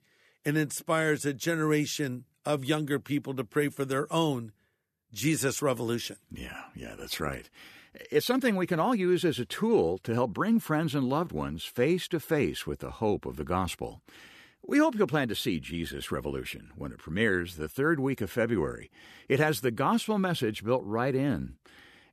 and inspires a generation of younger people to pray for their own. Jesus Revolution. Yeah, yeah, that's right. It's something we can all use as a tool to help bring friends and loved ones face to face with the hope of the gospel. We hope you'll plan to see Jesus Revolution when it premieres the third week of February. It has the gospel message built right in.